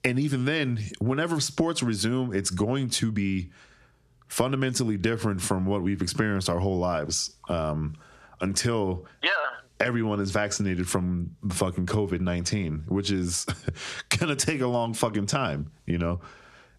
and even then, whenever sports resume, it's going to be fundamentally different from what we've experienced our whole lives um, until yeah. everyone is vaccinated from the fucking COVID 19, which is going to take a long fucking time, you know?